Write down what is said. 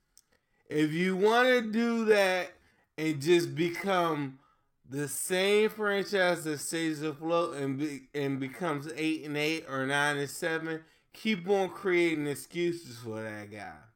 If you want to do that and just become... The same franchise that stays afloat and be, and becomes eight and eight or nine and seven, keep on creating excuses for that guy.